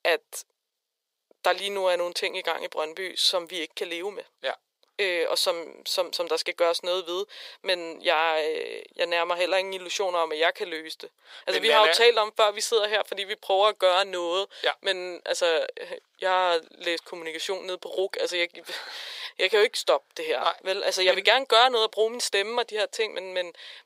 at der lige nu er nogle ting i gang i Brøndby, som vi ikke kan leve med. Ja og som, som, som der skal gøres noget ved men jeg jeg nærmer heller ingen illusioner om at jeg kan løse det. Altså men, vi har jo jeg... talt om før vi sidder her fordi vi prøver at gøre noget. Ja. Men altså jeg har læst kommunikation ned på ruk, altså jeg, jeg kan jo ikke stoppe det her. Nej, Vel? Altså, jeg men... vil gerne gøre noget og bruge min stemme og de her ting, men, men,